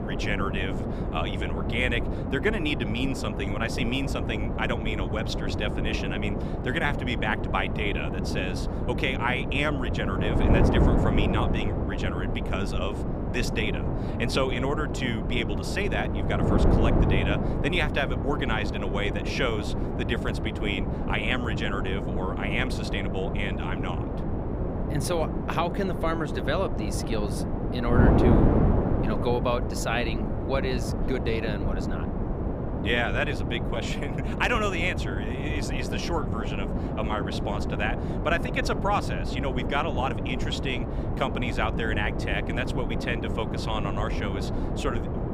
regenerative, uh, even organic, they're going to need to mean something. When I say mean something, I don't mean a Webster's definition. I mean, they're going to have to be backed by data that says, okay, I am regenerative, and that's different from me not being regenerative because of this data. And so, in order to be able to say that, you've got to first collect the data, then you have to have it organized in a way that shows the difference between I am regenerative or I am sustainable and I'm not. And so how can the farmers develop these skills in order to, you know, go about deciding what is good data and what is not? Yeah, that is a big question. I don't know the answer, is, is the short version of, of my response to that. But I think it's a process. You know, we've got a lot of interesting companies out there in ag tech, and that's what we tend to focus on on our show is sort of